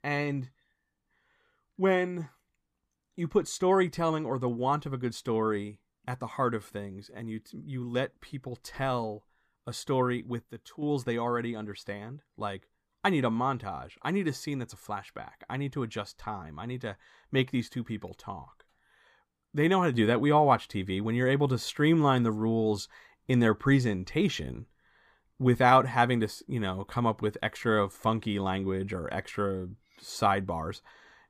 And when you put storytelling or the want of a good story at the heart of things and you t- you let people tell a story with the tools they already understand, like I need a montage, I need a scene that's a flashback, I need to adjust time, I need to make these two people talk. They know how to do that. We all watch TV. When you're able to streamline the rules in their presentation without having to, you know, come up with extra funky language or extra sidebars,